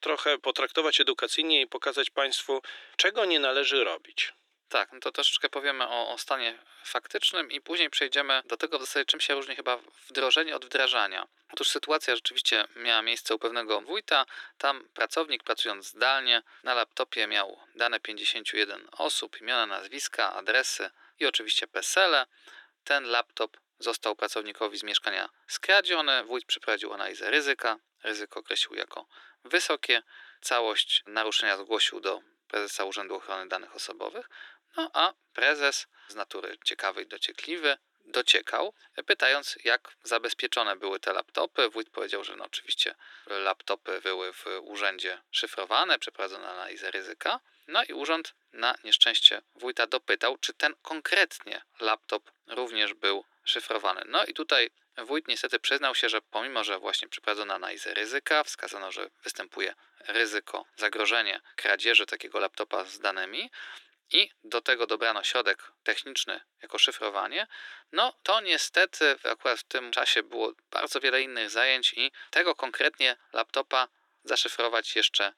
trochę potraktować edukacyjnie i pokazać Państwu czego nie należy robić. Tak, no to troszeczkę powiemy o, o stanie faktycznym i później przejdziemy do tego w zasadzie, czym się różni chyba wdrożenie od wdrażania. Otóż sytuacja rzeczywiście miała miejsce u pewnego wójta. Tam pracownik pracując zdalnie na laptopie miał dane 51 osób, imiona, nazwiska, adresy i oczywiście pesel Ten laptop został pracownikowi z mieszkania skradziony. Wójt przeprowadził analizę ryzyka. Ryzyko określił jako wysokie. Całość naruszenia zgłosił do prezesa Urzędu Ochrony Danych Osobowych. No, a prezes z natury ciekawy i dociekliwy dociekał, pytając, jak zabezpieczone były te laptopy. Wójt powiedział, że no, oczywiście laptopy były w urzędzie szyfrowane, przeprowadzone na analizę ryzyka. No i urząd na nieszczęście Wójta dopytał, czy ten konkretnie laptop również był szyfrowany. No i tutaj Wójt niestety przyznał się, że pomimo, że właśnie na analizę ryzyka, wskazano, że występuje ryzyko, zagrożenie kradzieży takiego laptopa z danymi. I do tego dobrano środek techniczny jako szyfrowanie. No to niestety akurat w tym czasie było bardzo wiele innych zajęć i tego konkretnie laptopa zaszyfrować jeszcze